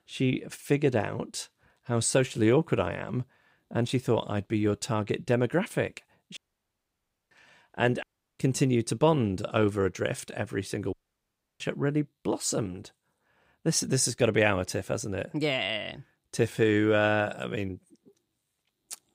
She figured out how socially awkward I am, and she thought I'd be your target demographic. and continued to bond over Adrift every single friendship really blossomed. This this has got to be our tiff, hasn't it? Yeah. Tiff, who uh, I mean.